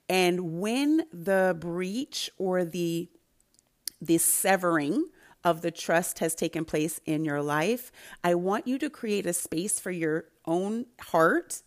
And when the breach or the, the severing of the trust has taken place in your life, I want you to create a space for your own heart.